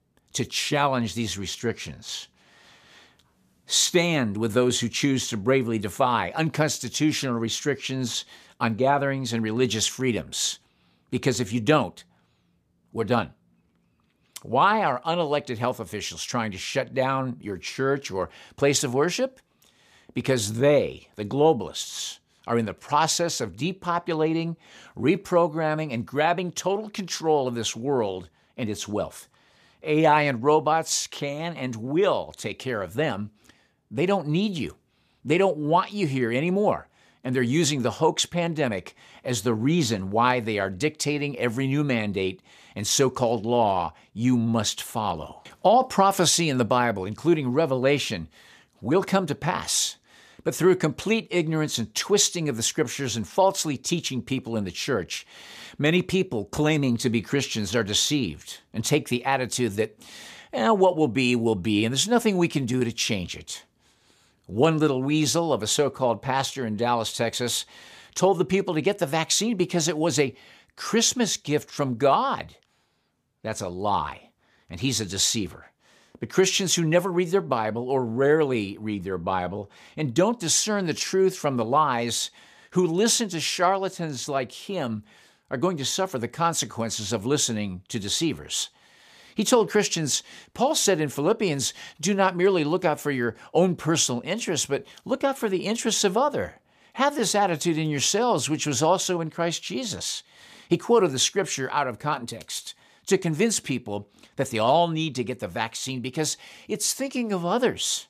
to challenge these restrictions. Stand with those who choose to bravely defy unconstitutional restrictions on gatherings and religious freedoms, because if you don't, we're done. Why are unelected health officials trying to shut down your church or place of worship? Because they, the globalists, are in the process of depopulating, reprogramming, and grabbing total control of this world and its wealth. AI and robots can and will take care of them. They don't need you, they don't want you here anymore. And they're using the hoax pandemic as the reason why they are dictating every new mandate and so called law you must follow. All prophecy in the Bible, including Revelation, will come to pass. But through complete ignorance and twisting of the scriptures and falsely teaching people in the church, many people claiming to be Christians are deceived and take the attitude that eh, what will be will be, and there's nothing we can do to change it. One little weasel of a so called pastor in Dallas, Texas, told the people to get the vaccine because it was a Christmas gift from God. That's a lie, and he's a deceiver. But Christians who never read their Bible or rarely read their Bible and don't discern the truth from the lies, who listen to charlatans like him, are going to suffer the consequences of listening to deceivers. He told Christians, Paul said in Philippians, do not merely look out for your own personal interests, but look out for the interests of others. Have this attitude in yourselves, which was also in Christ Jesus. He quoted the scripture out of context to convince people that they all need to get the vaccine because it's thinking of others.